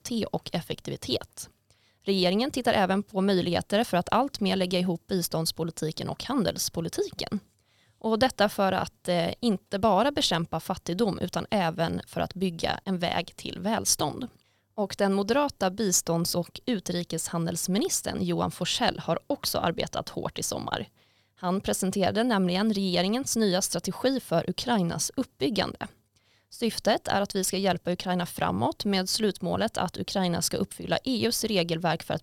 och effektivitet. Regeringen tittar även på möjligheter för att allt mer lägga ihop biståndspolitiken och handelspolitiken. Och detta för att eh, inte bara bekämpa fattigdom utan även för att bygga en väg till välstånd. Och den moderata bistånds och utrikeshandelsministern Johan Forsell har också arbetat hårt i sommar. Han presenterade nämligen regeringens nya strategi för Ukrainas uppbyggande. Syftet är att vi ska hjälpa Ukraina framåt med slutmålet att Ukraina ska uppfylla EUs regelverk för